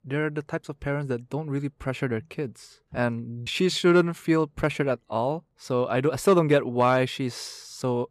they're the types of parents that don't really pressure their kids and she shouldn't feel pressured at all so i do i still don't get why she's so